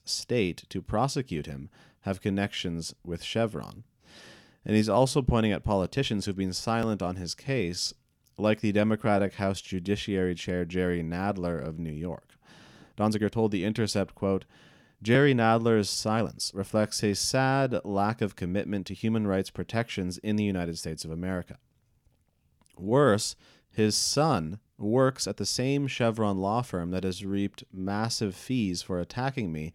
state to prosecute him have connections with Chevron. And he's also pointing at politicians who've been silent on his case, like the Democratic House Judiciary Chair Jerry Nadler of New York. Donziger told The Intercept, quote, jerry nadler's silence reflects a sad lack of commitment to human rights protections in the united states of america worse his son works at the same chevron law firm that has reaped massive fees for attacking me